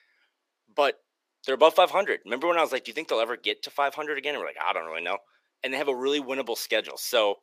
but they're above 500 remember when i was like do you think they'll ever get to 500 again and we're like i don't really know and they have a really winnable schedule so